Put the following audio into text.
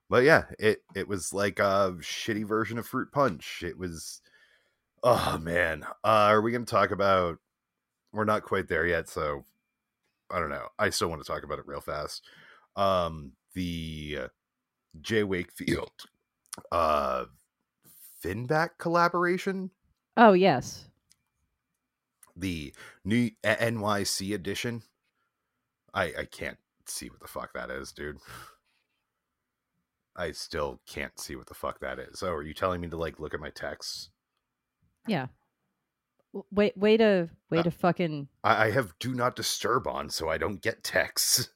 But yeah, it, it was like a shitty version of Fruit Punch. It was. Oh, man. Uh, are we going to talk about. We're not quite there yet, so I don't know. I still want to talk about it real fast. Um, the. Jay Wakefield, Uh Finback collaboration. Oh yes, the new NYC edition. I I can't see what the fuck that is, dude. I still can't see what the fuck that is. Oh, are you telling me to like look at my texts? Yeah. Wait, wait a wait to, uh, to fucking. I have Do Not Disturb on, so I don't get texts.